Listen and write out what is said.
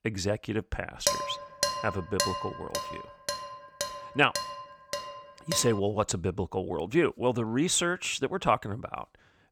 executive pastors have a biblical worldview now you say well what's a biblical worldview well the research that we're talking about